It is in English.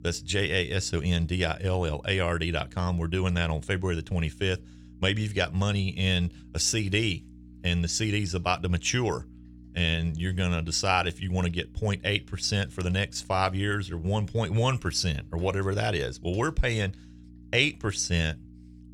that's j-a-s-o-n-d-i-l-l-a-r-d.com we're doing that on february the 25th maybe you've got money in a cd and the cd's about to mature and you're going to decide if you want to get 0.8% for the next five years or 1.1% or whatever that is well we're paying